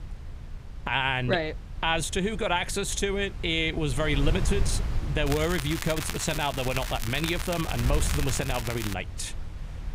And right. as to who got access to it, it was very limited. There were review codes that were sent out. There were not that many of them, and most of them were sent out very late